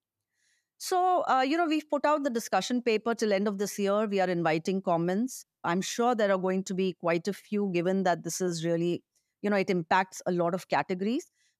So uh, you know, we've put out the discussion paper till end of this year. We are inviting comments. I'm sure there are going to be quite a few given that this is really, you know, it impacts a lot of categories.